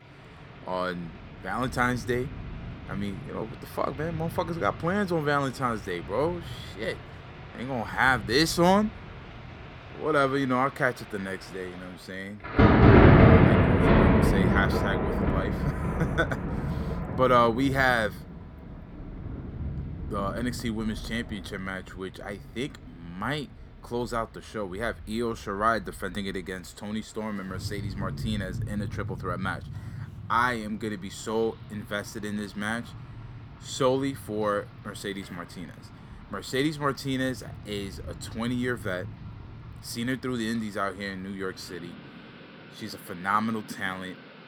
on valentine's day i mean you know what the fuck man motherfuckers got plans on valentine's day bro shit they gonna have this on but whatever you know i'll catch it the next day you know what i'm saying uh like rosenberg would say hashtag with a life but uh we have the NXT Women's Championship match, which I think might close out the show. We have Io Shirai defending it against Tony Storm and Mercedes Martinez in a triple threat match. I am going to be so invested in this match solely for Mercedes Martinez. Mercedes Martinez is a 20 year vet, seen her through the Indies out here in New York City. She's a phenomenal talent.